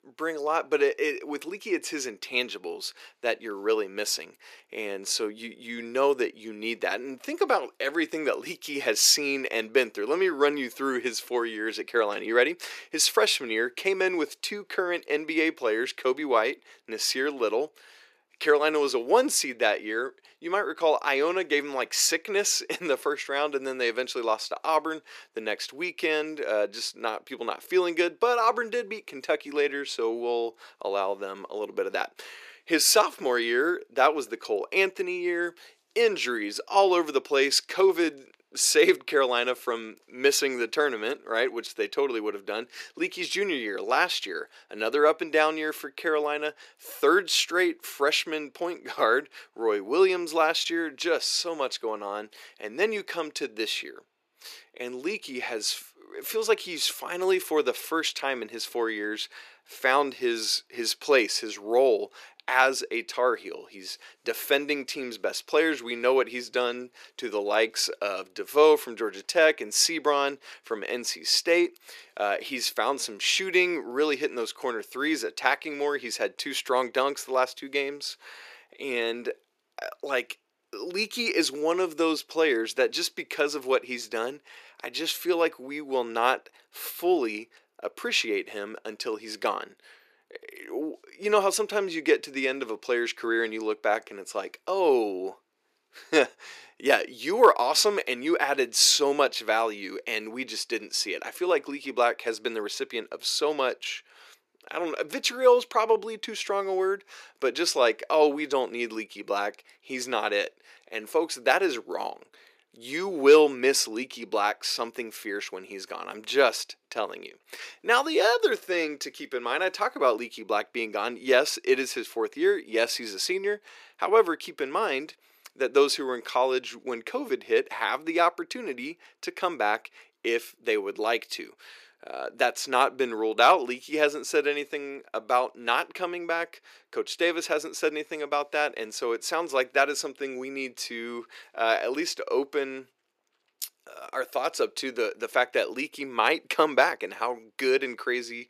bring a lot. But it, it, with Leaky, it's his intangibles that you're really missing, and so you you know that you need that. And think about everything that Leaky has seen and been through. Let me run you through his four years at Carolina. You ready? His freshman year came in with two current NBA players: Kobe White, Nasir Little. Carolina was a one seed that year. You might recall, Iona gave them like sickness in the first round, and then they eventually lost to Auburn the next weekend. Uh, just not people not feeling good, but Auburn did beat Kentucky later, so we'll allow them a little bit of that. His sophomore year, that was the Cole Anthony year. Injuries all over the place. COVID saved Carolina from missing the tournament, right? Which they totally would have done. Leakey's junior year last year, another up and down year for Carolina, third straight freshman point guard, Roy Williams last year, just so much going on. And then you come to this year, and Leakey has, it feels like he's finally for the first time in his four years. Found his his place, his role as a Tar Heel. He's defending team's best players. We know what he's done to the likes of Devoe from Georgia Tech and Sebron from NC State. Uh, he's found some shooting, really hitting those corner threes, attacking more. He's had two strong dunks the last two games, and like Leaky is one of those players that just because of what he's done, I just feel like we will not fully. Appreciate him until he's gone. You know how sometimes you get to the end of a player's career and you look back and it's like, oh, yeah, you were awesome and you added so much value and we just didn't see it. I feel like Leaky Black has been the recipient of so much, I don't know, vitriol is probably too strong a word, but just like, oh, we don't need Leaky Black. He's not it. And folks, that is wrong. You will miss Leaky Black something fierce when he's gone. I'm just telling you. Now, the other thing to keep in mind I talk about Leaky Black being gone. Yes, it is his fourth year. Yes, he's a senior. However, keep in mind that those who were in college when COVID hit have the opportunity to come back if they would like to. Uh, that's not been ruled out. Leakey hasn't said anything about not coming back. Coach Davis hasn't said anything about that, and so it sounds like that is something we need to uh, at least open uh, our thoughts up to the the fact that Leakey might come back, and how good and crazy